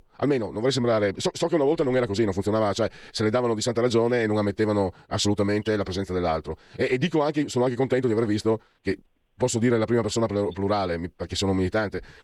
Almeno non vorrei sembrare. So, so che una volta non era così, non funzionava, cioè. Se le davano di santa ragione e non ammettevano assolutamente la presenza dell'altro. E, e dico anche: sono anche contento di aver visto che. Posso dire la prima persona plurale, perché sono un militante,